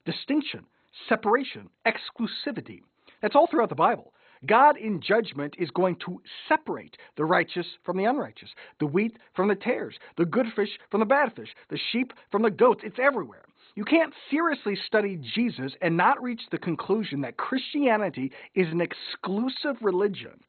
distinction, separation, exclusivity. That's all throughout the Bible. God in judgment is going to separate the righteous from the unrighteous, the wheat from the tares, the good fish from the bad fish, the sheep from the goats. It's everywhere. You can't seriously study Jesus and not reach the conclusion that Christianity is an exclusive religion.